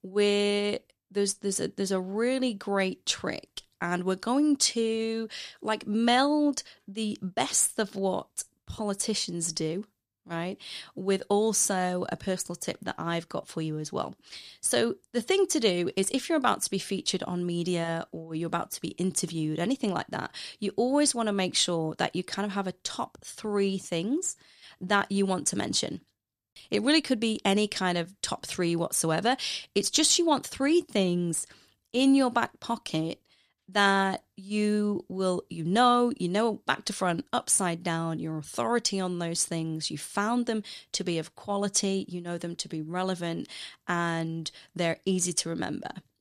we're, there's, there's, a, there's a really great trick. and we're going to like meld the best of what politicians do. Right. With also a personal tip that I've got for you as well. So, the thing to do is if you're about to be featured on media or you're about to be interviewed, anything like that, you always want to make sure that you kind of have a top three things that you want to mention. It really could be any kind of top three whatsoever. It's just you want three things in your back pocket that you will you know you know back to front upside down your authority on those things you found them to be of quality you know them to be relevant and they're easy to remember